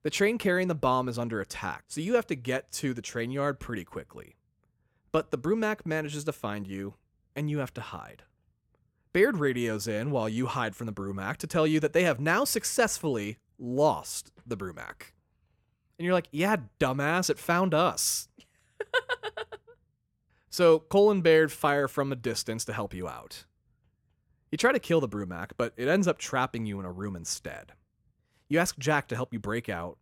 The train carrying the bomb is under attack, so you have to get to the train yard pretty quickly. But the brumac manages to find you, and you have to hide. Baird radios in while you hide from the brumac to tell you that they have now successfully lost the brumac. And you're like, yeah, dumbass, it found us. So, Cole and Baird fire from a distance to help you out. You try to kill the brumac, but it ends up trapping you in a room instead. You ask Jack to help you break out,